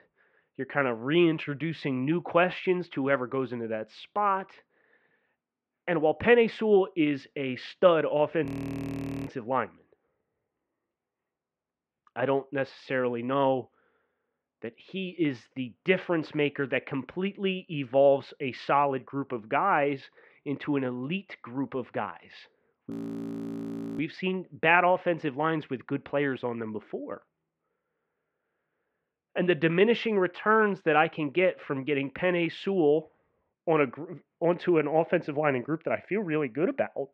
You're kind of reintroducing new questions to whoever goes into that spot. And while Pene Sewell is a stud offensive lineman, I don't necessarily know that he is the difference maker that completely evolves a solid group of guys into an elite group of guys. We've seen bad offensive lines with good players on them before, and the diminishing returns that I can get from getting Penae Sewell on a onto an offensive line and group that I feel really good about